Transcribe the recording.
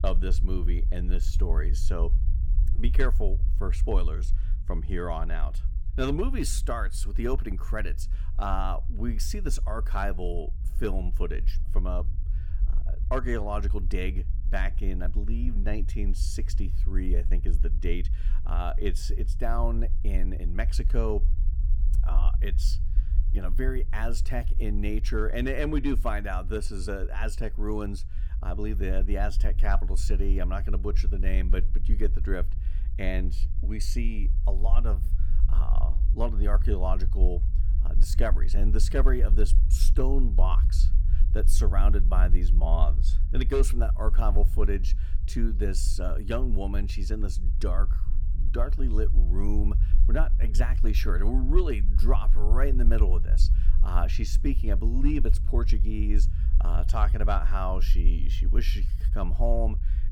of this movie and this story so be careful for spoilers from here on out now the movie starts with the opening credits. Uh, we see this archival film footage from a uh, archaeological dig back in, I believe, 1963. I think is the date. Uh, it's it's down in in Mexico. Uh, it's you know very Aztec in nature, and and we do find out this is a Aztec ruins. I believe the the Aztec capital city. I'm not going to butcher the name, but but you get the drift. And we see a lot of uh, a lot of the archaeological uh, discoveries and discovery of this stone box that's surrounded by these moths. And it goes from that archival footage to this uh, young woman. She's in this dark, darkly lit room. We're not exactly sure, and we really drop right in the middle of this. Uh, she's speaking, I believe it's Portuguese, uh, talking about how she she wishes she could come home,